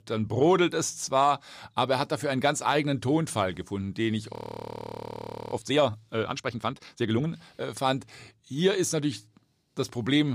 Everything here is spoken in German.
dann brodelt es zwar, aber er hat dafür einen ganz eigenen Tonfall gefunden, den ich oft sehr äh, ansprechend fand, sehr gelungen äh, fand. Hier ist natürlich das Problem,